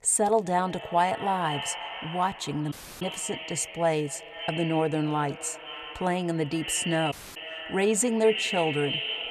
settle down to quiet lives watching the magnificent displays of the Northern Lights, playing in the deep snow, raising their children,